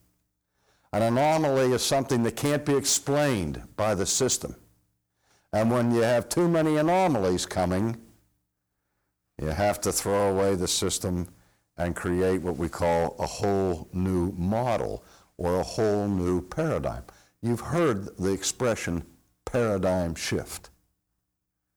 An anomaly is something that can't be explained by the system. And when you have too many anomalies coming, you have to throw away the system and create what we call a whole new model or a whole new paradigm. You've heard the expression paradigm shift,